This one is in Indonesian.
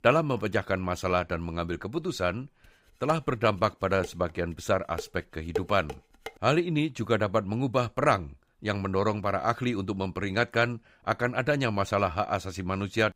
dalam memecahkan masalah dan mengambil keputusan telah berdampak pada sebagian besar aspek kehidupan. Hal ini juga dapat mengubah perang." yang mendorong para ahli untuk memperingatkan akan adanya masalah hak asasi manusia